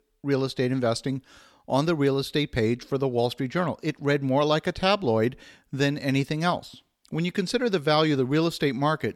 real estate investing on the real estate page for the Wall Street Journal. It read more like a tabloid than anything else when you consider the value of the real estate market